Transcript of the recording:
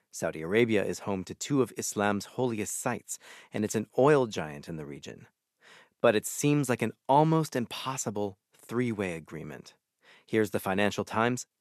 Saudi Arabia is home to two of Islam's holiest sites, and it's an oil giant in the region. But it seems like an almost impossible three way agreement. Here's the Financial Times,